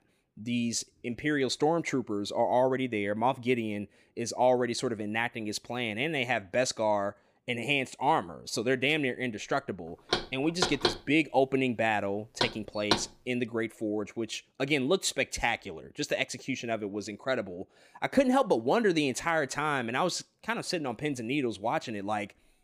These imperial stormtroopers are already there. Moff Gideon is already sort of enacting his plan, and they have Beskar enhanced armor, so they're damn near indestructible. And we just get this big opening battle taking place in the Great Forge, which again looked spectacular. Just the execution of it was incredible. I couldn't help but wonder the entire time, and I was kind of sitting on pins and needles watching it like,